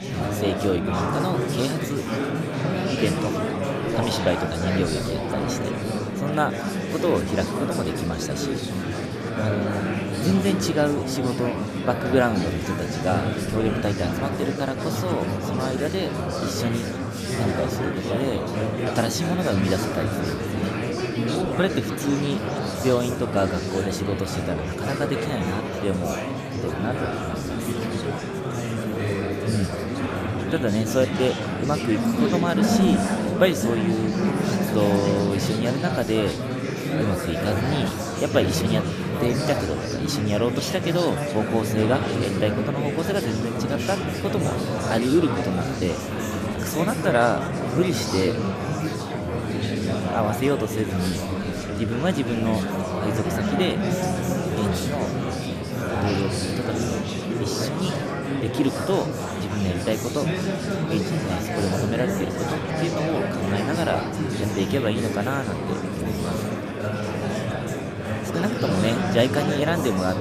えー、性教育なんかの啓発イベント紙芝居とか人形劇やったりしてそんなことを開くこともできましたしあの全然違う仕事バックグラウンドの人たちが協力隊って集まってるからこそその間で一緒に何かをすることで新しいものが生み出せたりするんですよねこれって普通に病院とか学校で仕事してたらなかなかできないなって思うことだなと思います。うん。ただね、そうやってうまくいくこともあるし、やっぱりそういう活動を一緒にやる中でうまくいかずに、やっぱり一緒にやってみたけどとか一緒にやろうとしたけど方向性が、やりたいことの方向性が全然違ったってこともあり得ることなので、なんかそうなったら無理して、うん、合わせようとせずに、自分は自分の配属先で、現地の、えっ、ー、と、同僚の人たちと一緒にできることを、自分のやりたいこと、現地で、ね、そこで求められていることっていうのを考えながらやっていけばいいのかななんて思います。少なくともね、JICA に選んでもら